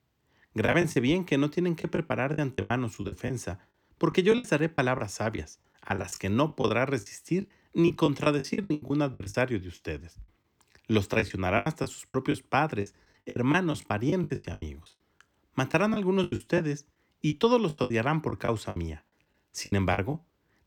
Grábense bien que no tienen que preparar de antemano su defensa, porque yo les daré palabras sabias, a las que no podrá resistir ni contradecir ningún adversario de ustedes. Los traicionarán hasta sus propios padres, hermanos, parientes y amigos. Matarán a algunos de ustedes y todos los odiarán por causa mía. Sin embargo,